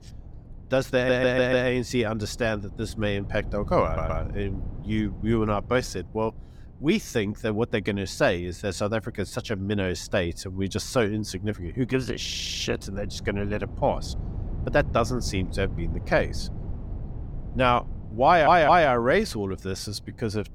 "Does the ANC understand that this may impact Alcoa? And you, you and I both said, "Well, we think that what they're going to say is that South Africa is such a minnow state, and we're just so insignificant. Who gives a shit?" And they're just going to let it pass. But that doesn't seem to have been the case. Now. Why I raise all of this is because of